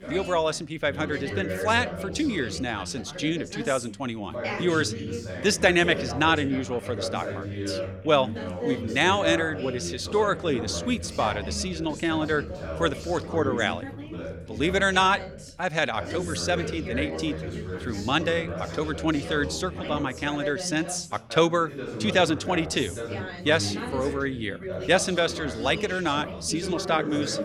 the overall S&P 500 has been flat for 2 years now since June of 2021. Viewers, this dynamic is not unusual for the stock markets. Well, we've now entered what is historically the sweet spot of the seasonal calendar for the fourth quarter rally. Believe it or not, I've had October 17th and 18th through Monday, October 23rd circled on my calendar since October 2022. Yes, for over a year. Yes investors like it or not, seasonal stock moves